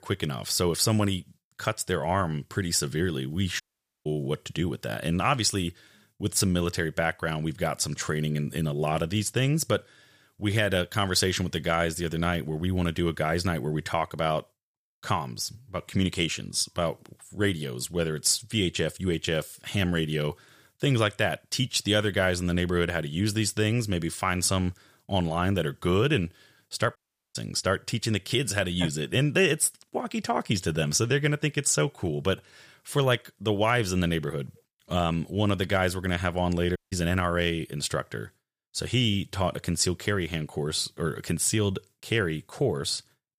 quick enough. So if somebody Cuts their arm pretty severely. We should what to do with that. And obviously, with some military background, we've got some training in, in a lot of these things. But we had a conversation with the guys the other night where we want to do a guys' night where we talk about comms, about communications, about radios, whether it's VHF, UHF, ham radio, things like that. Teach the other guys in the neighborhood how to use these things. Maybe find some online that are good and start practicing. Start teaching the kids how to use it. And they, it's walkie talkies to them so they're going to think it's so cool but for like the wives in the neighborhood um one of the guys we're going to have on later he's an NRA instructor so he taught a concealed carry hand course or a concealed carry course